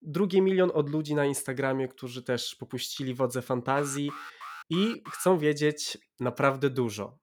Drugi milion od ludzi na Instagramie, którzy też popuścili wodze fantazji i chcą wiedzieć naprawdę dużo.